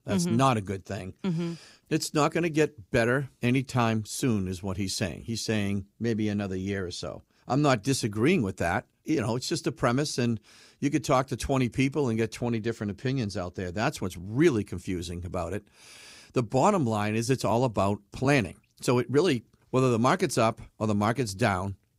That's mm-hmm. not a good thing. Mm-hmm. It's not going to get better anytime soon, is what he's saying. He's saying maybe another year or so. I'm not disagreeing with that. You know, it's just a premise, and you could talk to 20 people and get 20 different opinions out there. That's what's really confusing about it. The bottom line is it's all about planning. So, it really, whether the market's up or the market's down,